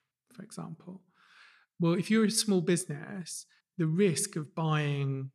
for example. Well, if you're a small business, the risk of buying